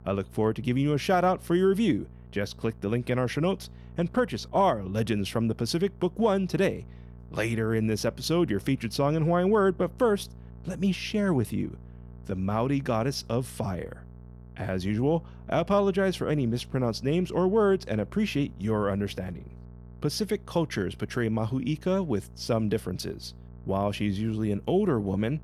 I look forward to giving you a shout out for your review. Just click the link in our show notes and purchase our Legends from the Pacific Book 1 today. Later in this episode, your featured song in Hawaiian word. But first, let me share with you the Maori goddess of fire. As usual, I apologize for any mispronounced names or words and appreciate your understanding. Pacific cultures portray Mahuika with some differences. While she's usually an older woman,